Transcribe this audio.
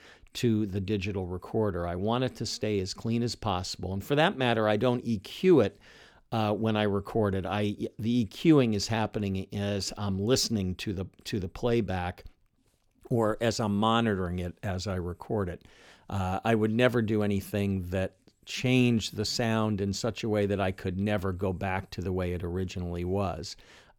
to the digital recorder i want it to stay as clean as possible and for that matter i don't eq it uh, when I record it, I, the EQing is happening as I'm listening to the to the playback, or as I'm monitoring it as I record it. Uh, I would never do anything that changed the sound in such a way that I could never go back to the way it originally was.